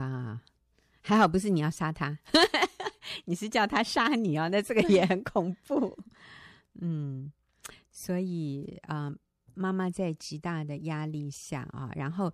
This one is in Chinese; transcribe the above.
，还好不是你要杀他，你是叫他杀你啊、哦？那这个也很恐怖，嗯，所以啊。嗯妈妈在极大的压力下啊，然后